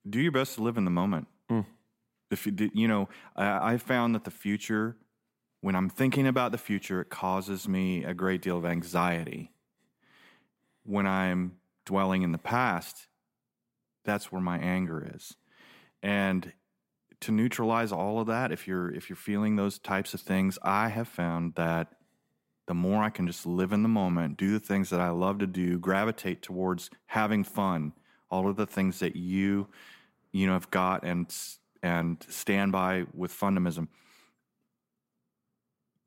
do your best to live in the moment. Mm. If you, you know, I found that the future, when I'm thinking about the future, it causes me a great deal of anxiety. When I'm dwelling in the past, that's where my anger is, and to neutralize all of that if you're if you're feeling those types of things, I have found that the more I can just live in the moment, do the things that I love to do, gravitate towards having fun, all of the things that you you know have got and and stand by with fundamism,